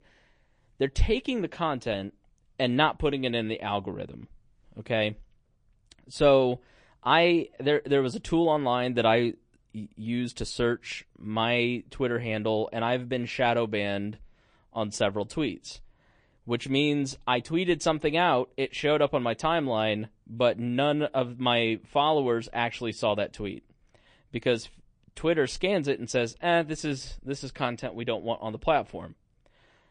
they're taking the content and not putting it in the algorithm okay so i there there was a tool online that i Used to search my Twitter handle, and I've been shadow banned on several tweets, which means I tweeted something out, it showed up on my timeline, but none of my followers actually saw that tweet because Twitter scans it and says eh, this is this is content we don't want on the platform.